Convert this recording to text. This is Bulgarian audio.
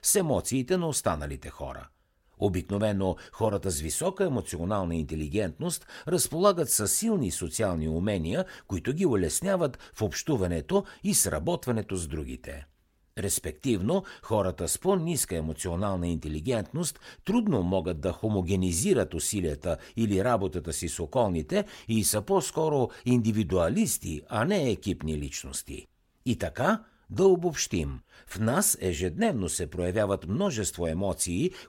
с емоциите на останалите хора. Обикновено, хората с висока емоционална интелигентност разполагат със силни социални умения, които ги улесняват в общуването и сработването с другите. Респективно, хората с по-низка емоционална интелигентност трудно могат да хомогенизират усилията или работата си с околните и са по-скоро индивидуалисти, а не екипни личности. И така, да обобщим. В нас ежедневно се проявяват множество емоции,